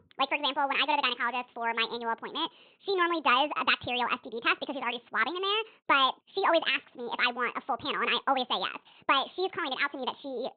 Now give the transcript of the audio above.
Like, for example, when I go to the gynecologist for my annual appointment, she normally does a bacterial STD test because she's already swabbing in there. But she always asks me if I want a full panel. And I always say yes. But she's calling it out to me that she